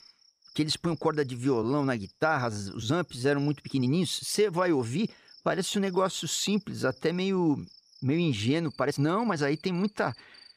Que eles põem corda de violão na guitarra, os amps eram muito pequenininhos. Você vai ouvir, parece um negócio simples, até meio meio ingênuo, parece, não, mas aí tem muita